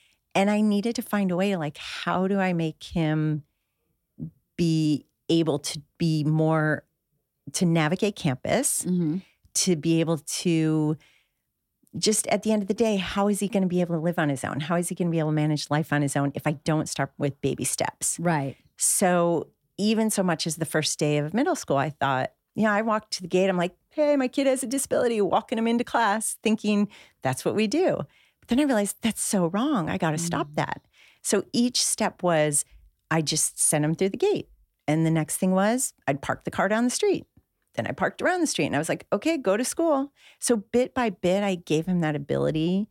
and I needed to find a way to like how do I make him be able to be more to navigate campus mm-hmm. to be able to just at the end of the day how is he going to be able to live on his own? how is he going to be able to manage life on his own if I don't start with baby steps right So even so much as the first day of middle school I thought, yeah, you know, I walked to the gate, I'm like, hey, my kid has a disability, walking him into class, thinking that's what we do. But then I realized that's so wrong. I gotta mm-hmm. stop that. So each step was I just sent him through the gate. And the next thing was I'd park the car down the street. Then I parked around the street and I was like, okay, go to school. So bit by bit, I gave him that ability